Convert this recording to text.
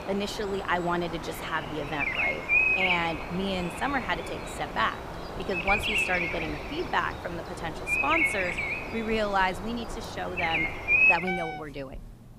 Initially, I wanted to just have the event right. And me and summer had to take a step back because once we started getting the feedback from the potential sponsors, we realized we need to show them that we know what we're doing